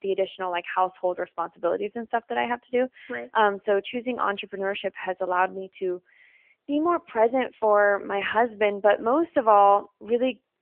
the additional like household responsibilities and stuff that I have to do. Right. Um, so choosing entrepreneurship has allowed me to be more present for my husband, but most of all, really